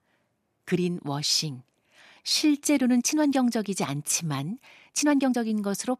그린워싱. 실제로는 친환경적이지 않지만 친환경적인 것으로